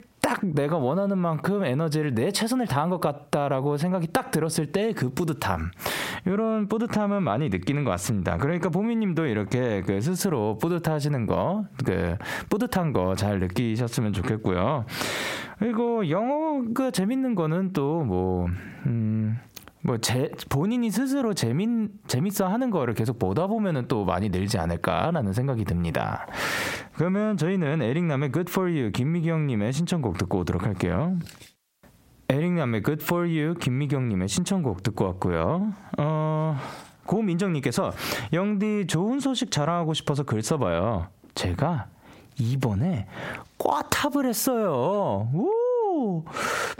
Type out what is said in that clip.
딱 내가 원하는 만큼 에너지를 내 최선을 다한 것 같다라고 생각이 딱 들었을 때의 그 뿌듯함. 이런 뿌듯함은 많이 느끼는 것 같습니다. 그러니까 보미님도 이렇게 그 스스로 뿌듯하시는 거, 그, 뿌듯한 거잘 느끼셨으면 좋겠고요. 그리고 영어가 재밌는 거는 또 뭐, 음, 뭐, 제 본인이 스스로 재밌, 재밌어 하는 거를 계속 보다 보면 또 많이 늘지 않을까라는 생각이 듭니다. 그러면 저희는 에릭남의 Good For You 김미경님의 신청곡 듣고 오도록 할게요. 에릭남의 Good For You 김미경님의 신청곡 듣고 왔고요. 어 고민정 님께서 영디 좋은 소식 자랑하고 싶어서 글 써봐요. 제가 이번에 꽈 탑을 했어요. 우!